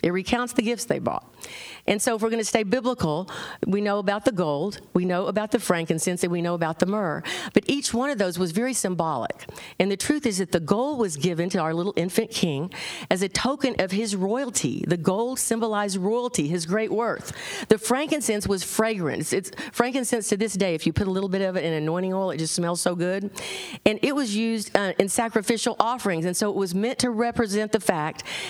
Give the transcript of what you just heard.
It recounts the gifts they brought. And so if we're going to stay biblical, we know about the gold, we know about the frankincense, and we know about the myrrh. But each one of those was very symbolic. And the truth is that the gold was given to our little infant king as a token of his royalty. The gold symbolized royalty, his great worth. The frankincense was fragrance. It's, it's frankincense to this day if you put a little bit of it in anointing oil, it just smells so good. And it was used uh, in sacrificial offerings. And so it was meant to represent the fact